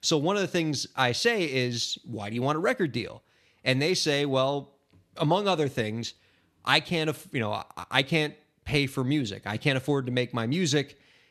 so one of the things I say is, "Why do you want a record deal?" And they say, "Well, among other things, I not aff- you know, I-, I can't pay for music. I can't afford to make my music,